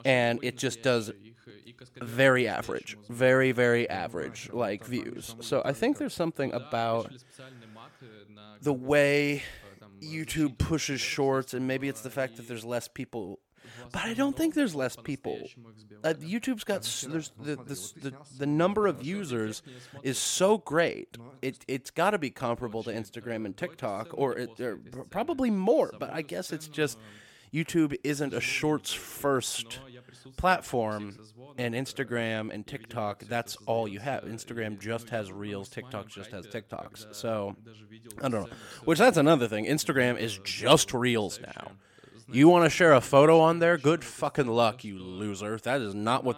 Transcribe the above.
and it just does very average very very average like views so i think there's something about the way YouTube pushes shorts, and maybe it's the fact that there's less people. But I don't think there's less people. Uh, YouTube's got s- there's the the the number of users is so great. It it's got to be comparable to Instagram and TikTok, or it or probably more. But I guess it's just YouTube isn't a shorts first platform, and Instagram and TikTok. That's all you have. Instagram just has reels. TikTok just has TikToks. So. I don't know. Which that's another thing. Instagram is just reels now. You wanna share a photo on there? Good fucking luck, you loser. That is not what